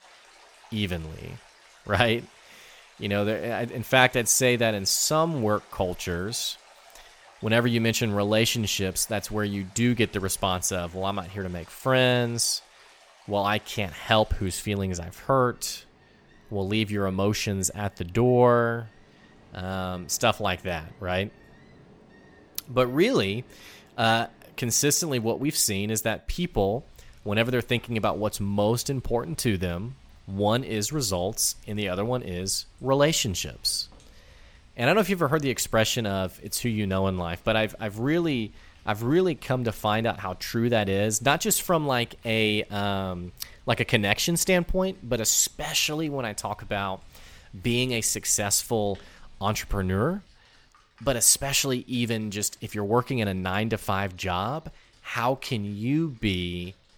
evenly, right? you know in fact i'd say that in some work cultures whenever you mention relationships that's where you do get the response of well i'm not here to make friends well i can't help whose feelings i've hurt we'll leave your emotions at the door um, stuff like that right but really uh, consistently what we've seen is that people whenever they're thinking about what's most important to them one is results, and the other one is relationships. And I don't know if you've ever heard the expression of "it's who you know in life," but i've I've really I've really come to find out how true that is. Not just from like a um, like a connection standpoint, but especially when I talk about being a successful entrepreneur. But especially even just if you're working in a nine to five job, how can you be